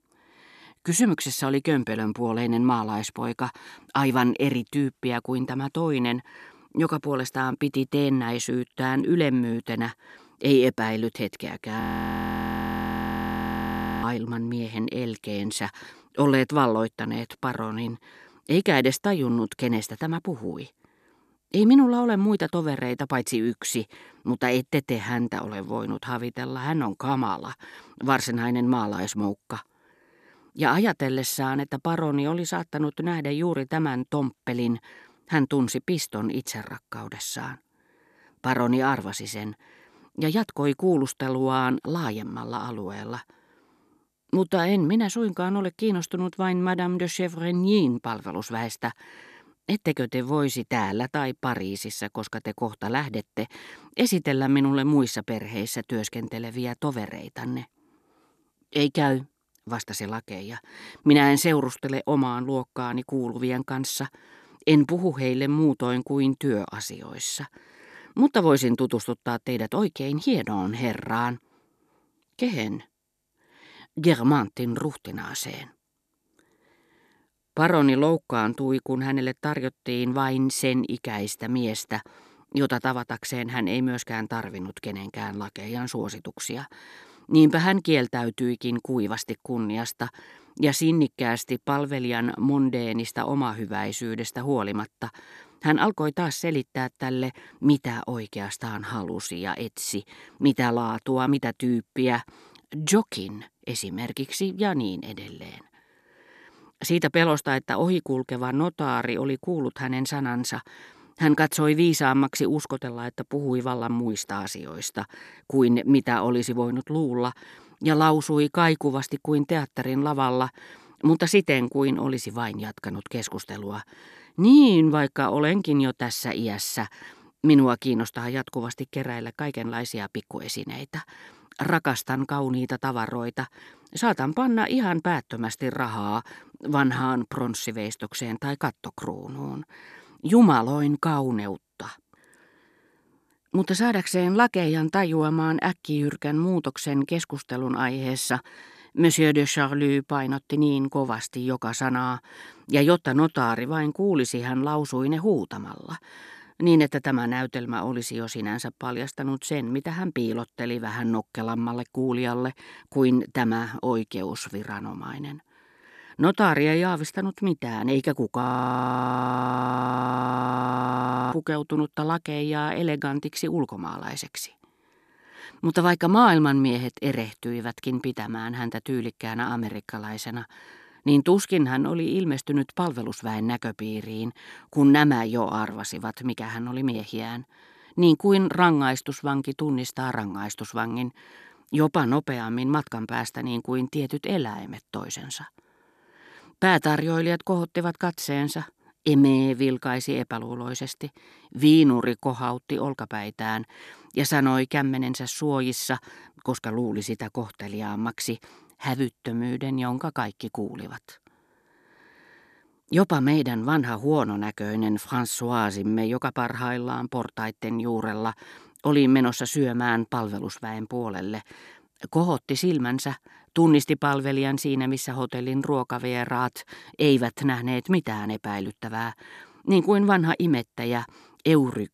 Kysymyksessä oli kömpelön puoleinen maalaispoika, aivan eri tyyppiä kuin tämä toinen, joka puolestaan piti teennäisyyttään ylemmytenä, ei epäillyt hetkeäkään, maailman miehen elkeensä olleet valloittaneet paronin, eikä edes tajunnut, kenestä tämä puhui. Ei minulla ole muita tovereita paitsi yksi, mutta ette te häntä ole voinut havitella, hän on kamala, varsinainen maalaismoukka. Ja ajatellessaan, että paroni oli saattanut nähdä juuri tämän tomppelin, hän tunsi piston itserakkaudessaan. Paroni arvasi sen ja jatkoi kuulusteluaan laajemmalla alueella. Mutta en minä suinkaan ole kiinnostunut vain Madame de Chevrenyin palvelusväestä. Ettekö te voisi täällä tai Pariisissa, koska te kohta lähdette, esitellä minulle muissa perheissä työskenteleviä tovereitanne? Ei käy, vastasi lakeja. Minä en seurustele omaan luokkaani kuuluvien kanssa. En puhu heille muutoin kuin työasioissa. Mutta voisin tutustuttaa teidät oikein hienoon herraan. Kehen? Germantin ruhtinaaseen. Paroni loukkaantui, kun hänelle tarjottiin vain sen ikäistä miestä, jota tavatakseen hän ei myöskään tarvinnut kenenkään lakejan suosituksia. Niinpä hän kieltäytyikin kuivasti kunniasta ja sinnikkäästi palvelijan mondeenista omahyväisyydestä huolimatta. Hän alkoi taas selittää tälle, mitä oikeastaan halusi ja etsi, mitä laatua, mitä tyyppiä, jokin esimerkiksi ja niin edelleen. Siitä pelosta, että ohikulkeva notaari oli kuullut hänen sanansa, hän katsoi viisaammaksi uskotella, että puhui vallan muista asioista kuin mitä olisi voinut luulla, ja lausui kaikuvasti kuin teatterin lavalla, mutta siten kuin olisi vain jatkanut keskustelua. Niin, vaikka olenkin jo tässä iässä, minua kiinnostaa jatkuvasti keräillä kaikenlaisia pikkuesineitä. Rakastan kauniita tavaroita. Saatan panna ihan päättömästi rahaa vanhaan pronssiveistokseen tai kattokruunuun. Jumaloin kauneutta. Mutta saadakseen lakeijan tajuamaan äkkiyrkän muutoksen keskustelun aiheessa, Monsieur de Charlie painotti niin kovasti joka sanaa, ja jotta notaari vain kuulisi, hän lausui ne huutamalla, niin että tämä näytelmä olisi jo sinänsä paljastanut sen, mitä hän piilotteli vähän nokkelammalle kuulijalle kuin tämä oikeusviranomainen. Notaari ei aavistanut mitään, eikä kukaan pukeutunutta lakejaa elegantiksi ulkomaalaiseksi. Mutta vaikka maailmanmiehet erehtyivätkin pitämään häntä tyylikkäänä amerikkalaisena, niin tuskin hän oli ilmestynyt palvelusväen näköpiiriin, kun nämä jo arvasivat, mikä hän oli miehiään. Niin kuin rangaistusvanki tunnistaa rangaistusvangin jopa nopeammin matkan päästä niin kuin tietyt eläimet toisensa. Päätarjoilijat kohottivat katseensa. Emee vilkaisi epäluuloisesti. Viinuri kohautti olkapäitään ja sanoi kämmenensä suojissa, koska luuli sitä kohteliaammaksi, hävyttömyyden, jonka kaikki kuulivat. Jopa meidän vanha huononäköinen Françoisimme, joka parhaillaan portaitten juurella, oli menossa syömään palvelusväen puolelle, kohotti silmänsä, tunnisti palvelijan siinä, missä hotellin ruokavieraat eivät nähneet mitään epäilyttävää, niin kuin vanha imettäjä